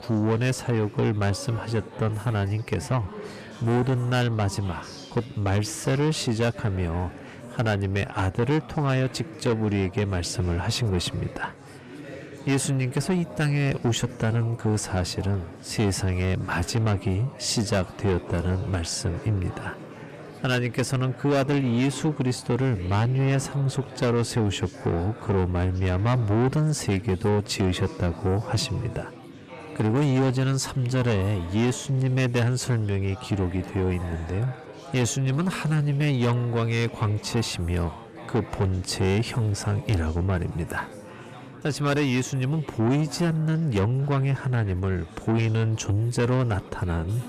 사역을 말씀하셨던 하나님께서 모든 날 마지막 곧 말세를 시작하며 하나님의 아들을 통하여 직접 우리에게 말씀을 하신 것입니다. 예수님께서 이 땅에 오셨다는 그 사실은 세상의 마지막이 시작되었다는 말씀입니다. 하나님께서는 그 아들 예수 그리스도를 만유의 상속자로 세우셨고 그로 말미암아 모든 세계도 지으셨다고 하십니다. 그리고 이어지는 3절에 예수님에 대한 설명이 기록이 되어 있는데요. 예수님은 하나님의 영광의 광채시며 그 본체의 형상이라고 말입니다. 다시 말해 예수님은 보이지 않는 영광의 하나님을 보이는 존재로 나타난